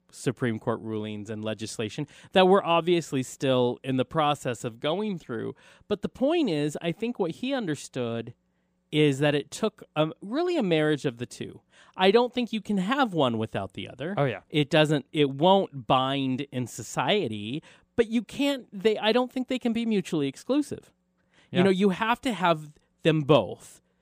Supreme Court rulings and legislation that were obviously still in the process of going through. But the point is, I think what he understood is that it took a, really a marriage of the two. I don't think you can have one without the other. Oh yeah, it doesn't. It won't bind in society, but you can't. They. I don't think they can be mutually exclusive. You yeah. know, you have to have them both,